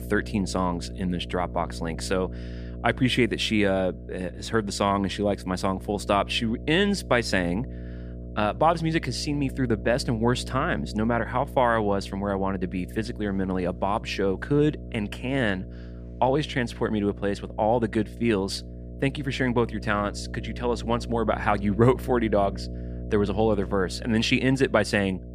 13 songs in this dropbox link so i appreciate that she uh has heard the song and she likes my song full stop she ends by saying uh, bob's music has seen me through the best and worst times no matter how far i was from where i wanted to be physically or mentally a bob show could and can always transport me to a place with all the good feels Thank you for sharing both your talents. Could you tell us once more about how you wrote Forty Dogs? There was a whole other verse and then she ends it by saying